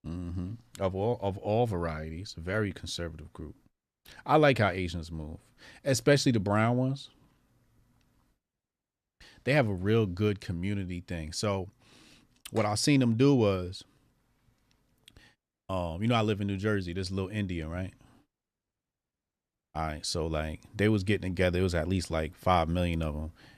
Mm-hmm. of all of all varieties very conservative group i like how asians move especially the brown ones they have a real good community thing so what i seen them do was um you know i live in new jersey this little india right all right so like they was getting together it was at least like five million of them